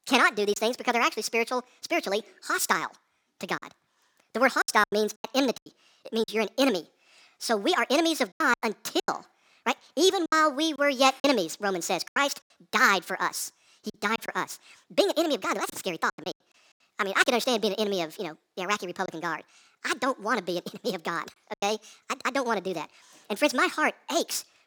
cannot do these things because they're actually spiritual spiritually hostile to god the word hostile means at enmity it means you're an enemy so we are enemies of god until right even while we were yet enemies roman says christ died for us he died for us being an enemy of god that's a scary thought to me I mean, I can understand being an enemy of, you know, the Iraqi Republican Guard. I don't want to be an enemy of God, okay? I, I don't want to do that. And, friends, my heart aches